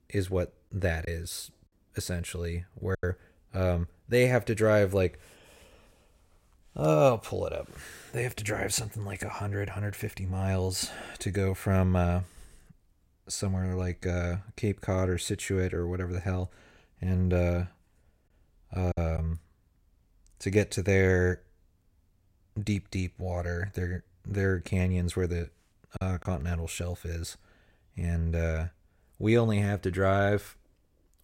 is what that is essentially where um, they have to drive like oh pull it up they have to drive something like 100 150 miles to go from uh, somewhere like uh, Cape Cod or Situate or whatever the hell and uh, um to get to their deep deep water they're there are canyons where the uh continental shelf is. And uh we only have to drive